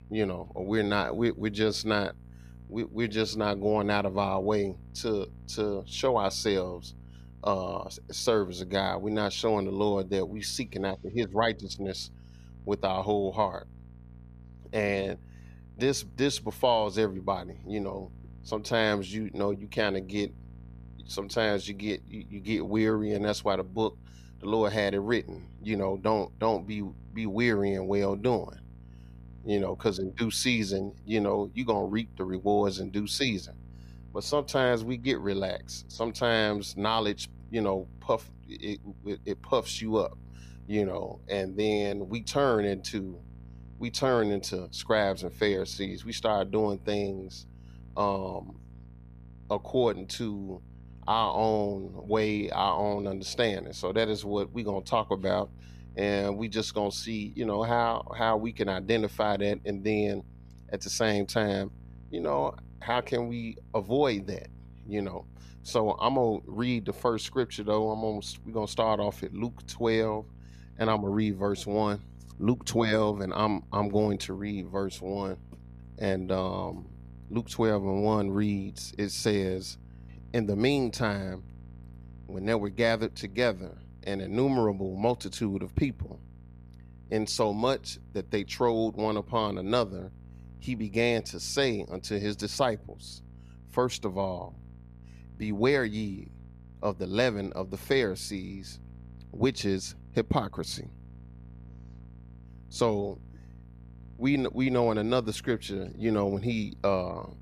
you know, or we're not, we, we're just not, we we're just not going out of our way to to show ourselves, uh, serve as a God. We're not showing the Lord that we're seeking after His righteousness with our whole heart, and this this befalls everybody you know sometimes you, you know you kind of get sometimes you get you, you get weary and that's why the book the lord had it written you know don't don't be be weary and well doing you know cuz in due season you know you're going to reap the rewards in due season but sometimes we get relaxed sometimes knowledge you know puff it it, it puffs you up you know and then we turn into we turn into scribes and Pharisees. We start doing things um, according to our own way, our own understanding. So that is what we're gonna talk about, and we just gonna see, you know, how how we can identify that, and then at the same time, you know, how can we avoid that, you know? So I'm gonna read the first scripture though. I'm going we're gonna start off at Luke 12, and I'm gonna read verse one. Luke twelve and I'm I'm going to read verse one and um, Luke twelve and one reads it says In the meantime when there were gathered together an innumerable multitude of people, insomuch that they trolled one upon another, he began to say unto his disciples, First of all, beware ye of the leaven of the Pharisees, which is hypocrisy so we, we know in another scripture you know when he